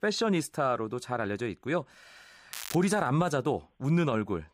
패셔니스타로도 잘 알려져 있고요. 볼이 잘안 맞아도 웃는 얼굴,